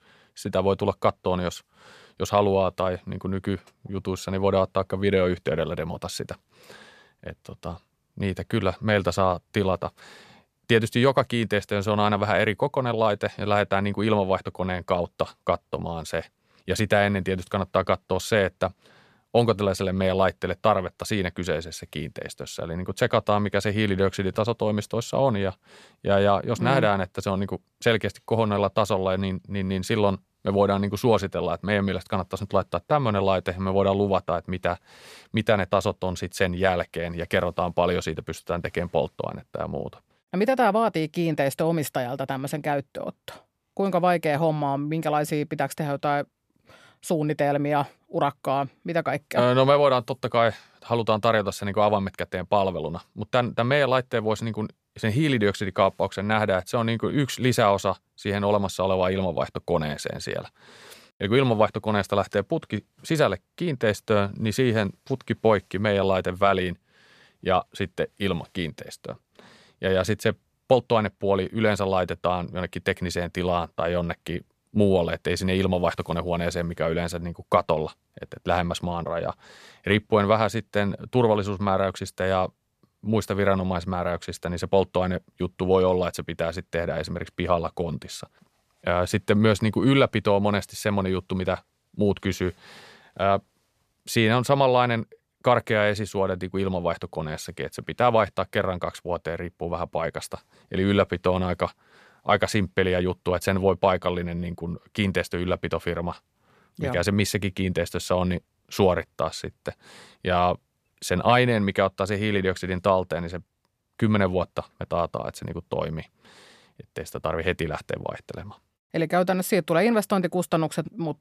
Sitä voi tulla kattoon, jos, jos haluaa. Tai niin kuin nykyjutuissa, niin voidaan ottaa että videoyhteydellä demota sitä. Et, tota, niitä kyllä meiltä saa tilata. Tietysti joka kiinteistöön se on aina vähän eri kokonen laite ja lähdetään niin ilmanvaihtokoneen kautta katsomaan se. Ja sitä ennen tietysti kannattaa katsoa se, että onko tällaiselle meidän laitteelle tarvetta siinä kyseisessä kiinteistössä. Eli niin kuin tsekataan, mikä se hiilidioksiditaso on ja, ja, ja jos mm. nähdään, että se on niin kuin selkeästi kohonneella tasolla, niin, niin, niin silloin me voidaan niin kuin suositella, että meidän mielestä kannattaisi nyt laittaa tämmöinen laite. Ja me voidaan luvata, että mitä, mitä ne tasot on sitten sen jälkeen ja kerrotaan paljon siitä, pystytään tekemään polttoainetta ja muuta. Ja mitä tämä vaatii kiinteistöomistajalta tämmöisen käyttöotto? Kuinka vaikeaa hommaa, minkälaisia pitääkö tehdä jotain suunnitelmia, urakkaa, mitä kaikkea? No me voidaan totta kai, halutaan tarjota se niin avaamit palveluna, mutta tämän, tämän meidän laitteen voisi niin kuin, sen hiilidioksidikaappauksen nähdä, että se on niin kuin, yksi lisäosa siihen olemassa olevaan ilmavaihtokoneeseen siellä. Ja kun ilmavaihtokoneesta lähtee putki sisälle kiinteistöön, niin siihen putki poikki meidän laitteen väliin ja sitten ilmakiinteistöön. Ja, ja sitten se polttoainepuoli yleensä laitetaan jonnekin tekniseen tilaan tai jonnekin muualle, ettei sinne ilmanvaihtokonehuoneeseen, mikä on yleensä niin katolla, että et lähemmäs maanrajaa. Riippuen vähän sitten turvallisuusmääräyksistä ja muista viranomaismääräyksistä, niin se polttoaine juttu voi olla, että se pitää sitten tehdä esimerkiksi pihalla kontissa. Sitten myös niin ylläpito on monesti semmoinen juttu, mitä muut kysyy. Siinä on samanlainen karkea esisuodatin niin ilmanvaihtokoneessakin, että se pitää vaihtaa kerran kaksi vuoteen, riippuu vähän paikasta. Eli ylläpito on aika, aika simppeliä juttu, että sen voi paikallinen niin kiinteistö ylläpitofirma, mikä ja. se missäkin kiinteistössä on, niin suorittaa sitten. Ja sen aineen, mikä ottaa se hiilidioksidin talteen, niin se kymmenen vuotta me taataan, että se niin kuin toimii, ettei sitä tarvitse heti lähteä vaihtelemaan. Eli käytännössä siitä tulee investointikustannukset,